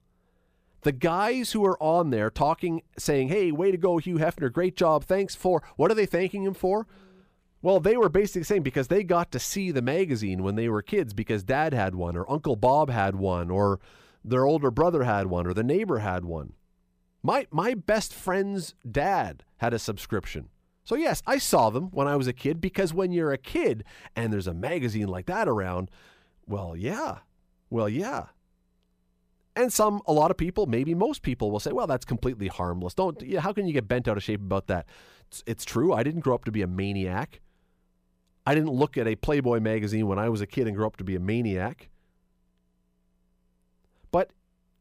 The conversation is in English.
The guys who are on there talking, saying, hey, way to go, Hugh Hefner, great job. Thanks for what are they thanking him for? Well, they were basically the saying because they got to see the magazine when they were kids because dad had one or Uncle Bob had one or their older brother had one or the neighbor had one. My my best friend's dad had a subscription, so yes, I saw them when I was a kid because when you're a kid and there's a magazine like that around, well, yeah, well, yeah. And some, a lot of people, maybe most people, will say, well, that's completely harmless. Don't how can you get bent out of shape about that? It's, it's true. I didn't grow up to be a maniac i didn't look at a playboy magazine when i was a kid and grew up to be a maniac but